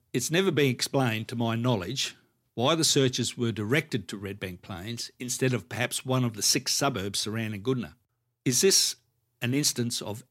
it's never been explained, to my knowledge, why the searches were directed to Redbank Plains instead of perhaps one of the six suburbs surrounding Goodner. Is this an instance of